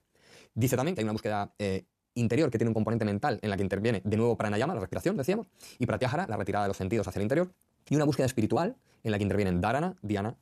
Dice también que hay una búsqueda eh, interior que tiene un componente mental en la que interviene de nuevo pranayama, la respiración, decíamos, y pratyahara, la retirada de los sentidos hacia el interior, y una búsqueda espiritual en la que intervienen darana, diana